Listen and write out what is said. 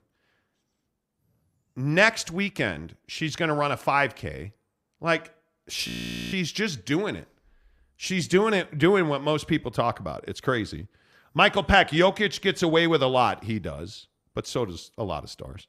Next weekend she's going to run a 5K. Like she's just doing it. She's doing it, doing what most people talk about. It's crazy. Michael Peck, Jokic gets away with a lot. He does, but so does a lot of stars.